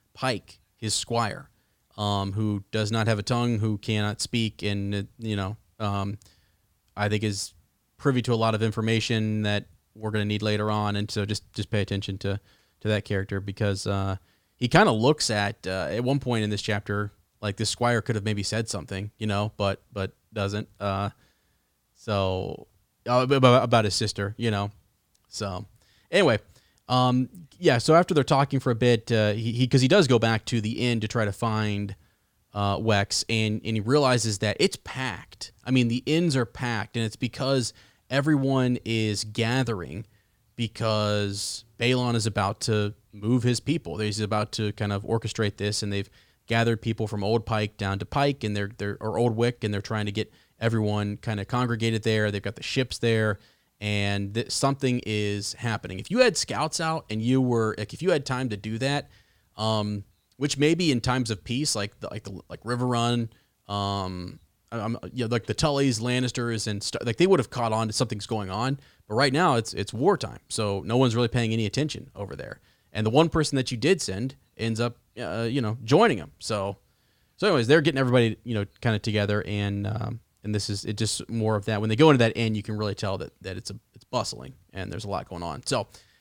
Pike his squire um who does not have a tongue who cannot speak and uh, you know um I think is privy to a lot of information that we're going to need later on and so just just pay attention to to that character because uh he kind of looks at uh, at one point in this chapter like this squire could have maybe said something, you know, but but doesn't. Uh, so about his sister, you know. So anyway, um, yeah. So after they're talking for a bit, uh, he because he, he does go back to the inn to try to find uh, Wex, and, and he realizes that it's packed. I mean, the inns are packed, and it's because everyone is gathering because Balon is about to move his people. He's about to kind of orchestrate this, and they've gathered people from old pike down to pike and they're, they're or old wick and they're trying to get everyone kind of congregated there they've got the ships there and th- something is happening if you had scouts out and you were like, if you had time to do that um which may be in times of peace like the, like the, like river run um I, I'm, you know, like the tullys lannisters and st- like they would have caught on to something's going on but right now it's it's wartime so no one's really paying any attention over there and the one person that you did send ends up, uh, you know, joining them. So, so anyways, they're getting everybody, you know, kind of together. And um, and this is it, just more of that. When they go into that end, you can really tell that, that it's a, it's bustling and there's a lot going on. So